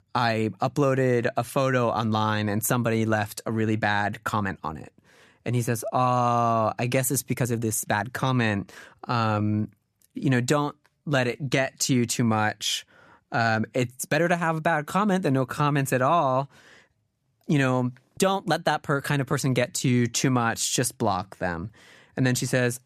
I uploaded a photo online, and somebody left a really bad comment on it. And he says, Oh, I guess it's because of this bad comment. Um, you know, don't let it get to you too much. Um, it's better to have a bad comment than no comments at all you know don't let that per- kind of person get to you too much just block them and then she says